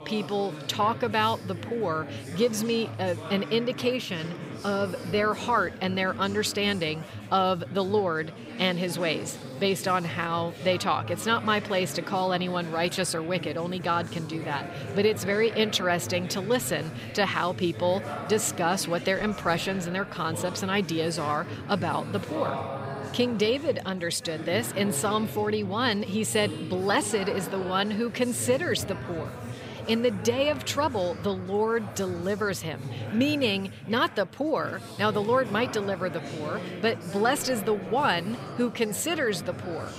people talk about the poor gives me a, an indication of their heart and their understanding of the Lord and his ways based on how they talk. It's not my place to call anyone righteous or wicked, only God can do that. But it's very interesting to listen to how people discuss what their impressions and their concepts and ideas are about the poor. King David understood this in Psalm 41. He said, blessed is the one who considers the poor. In the day of trouble, the Lord delivers him, meaning not the poor. Now, the Lord might deliver the poor, but blessed is the one who considers the poor.